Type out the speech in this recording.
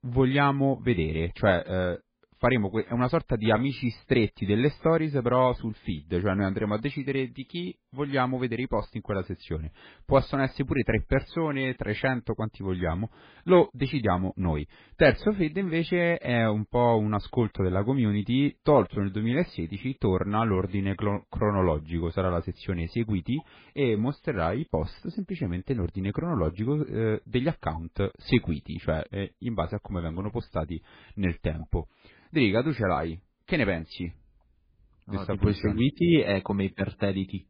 vogliamo vedere, cioè eh, faremo è una sorta di amici stretti delle stories, però sul feed, cioè noi andremo a decidere di chi vogliamo vedere i post in quella sezione possono essere pure tre persone 300 quanti vogliamo lo decidiamo noi terzo fed invece è un po un ascolto della community tolto nel 2016 torna all'ordine clon- cronologico sarà la sezione seguiti e mostrerà i post semplicemente in ordine cronologico eh, degli account seguiti cioè eh, in base a come vengono postati nel tempo diriga tu ce l'hai che ne pensi di allora, poi seguiti è come per te di